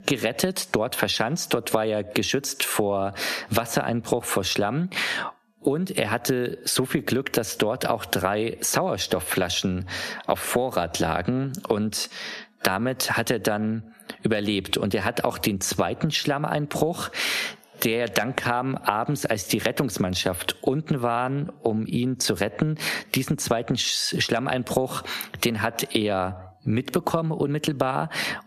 gerettet, dort verschanzt. Dort war er geschützt vor Wassereinbruch, vor Schlamm. Und er hatte so viel Glück, dass dort auch drei Sauerstoffflaschen auf Vorrat lagen. Und damit hat er dann überlebt. Und er hat auch den zweiten Schlammeinbruch der dann kam abends, als die Rettungsmannschaft unten waren, um ihn zu retten. Diesen zweiten Schlammeinbruch, den hat er mitbekommen unmittelbar.